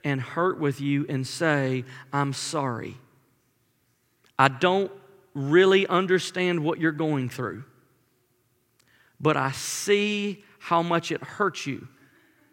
and hurt with you and say i'm sorry I don't really understand what you're going through, but I see how much it hurts you.